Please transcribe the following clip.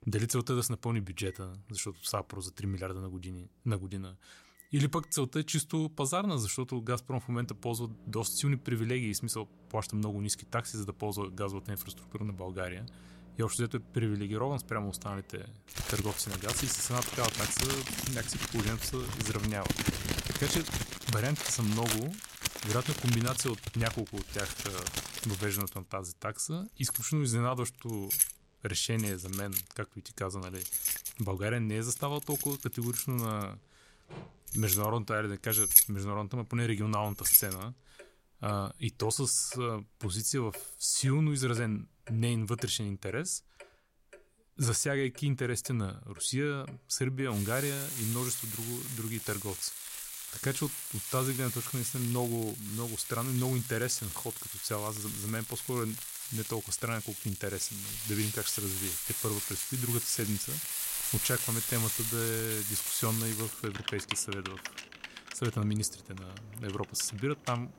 Дали целта е да се напълни бюджета, защото са про за 3 милиарда на, години, на година. Или пък целта е чисто пазарна, защото Газпром в момента ползва доста силни привилегии и смисъл плаща много ниски такси, за да ползва газовата инфраструктура на България. И общо взето е привилегирован спрямо останалите търговци на газ и с една такава такса някакси положението се изравнява. Така че вариантите са много. Вероятно комбинация от няколко от тях въвеждането на тази такса. Изключително изненадващо решение за мен, както и ти каза, нали, България не е заставала толкова категорично на Международната, айде да кажа, международната, а поне регионалната сцена. А, и то с а, позиция в силно изразен нейн вътрешен интерес, засягайки интересите на Русия, Сърбия, Унгария и множество друго, други търговци. Така че от, от тази гледна точка наистина много, много странно и много интересен ход като цяло. За, за мен по-скоро не е толкова странен, колкото е интересен. Нали? Да видим как ще се развие. Те първа предстои, другата седмица очакваме темата да е дискусионна и в Европейския съвет, в съвета на министрите на Европа се събират. Там